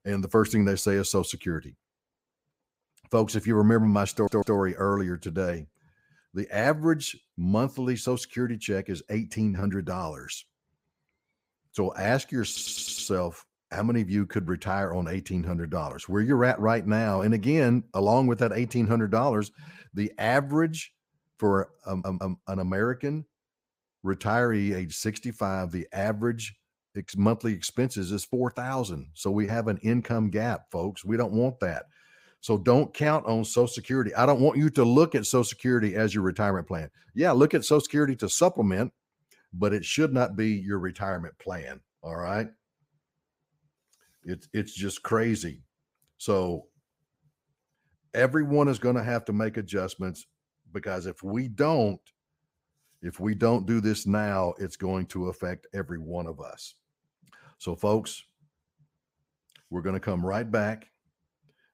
And the first thing they say is Social Security. Folks, if you remember my story earlier today, the average Monthly social security check is $1,800. So ask yourself how many of you could retire on $1,800, where you're at right now. And again, along with that $1,800, the average for um, an American retiree age 65, the average ex- monthly expenses is $4,000. So we have an income gap, folks. We don't want that so don't count on social security i don't want you to look at social security as your retirement plan yeah look at social security to supplement but it should not be your retirement plan all right it's, it's just crazy so everyone is going to have to make adjustments because if we don't if we don't do this now it's going to affect every one of us so folks we're going to come right back